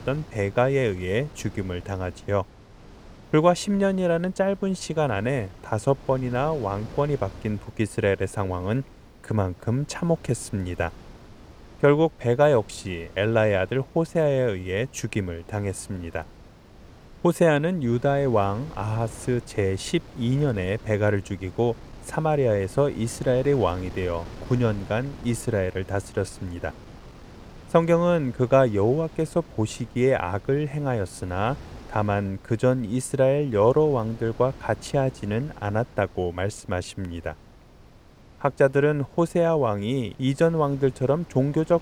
베가에 의해 죽임을 당하지요. 불과 10년이라는 짧은 시간 안에 다섯 번이나 왕권이 바뀐 북이스라엘의 상황은 그만큼 참혹했습니다. 결국 베가 역시 엘라의 아들 호세아에 의해 죽임을 당했습니다. 호세아는 유다의 왕 아하스 제 12년에 베가를 죽이고 사마리아에서 이스라엘의 왕이 되어 9년간 이스라엘을 다스렸습니다. 성경은 그가 여호와께서 보시기에 악을 행하였으나 다만 그전 이스라엘 여러 왕들과 같이하지는 않았다고 말씀하십니다. 학자들은 호세아 왕이 이전 왕들처럼 종교적